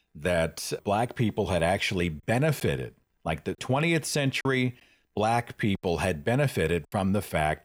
that black people had actually benefited, like the 20th century, black people had benefited from the fact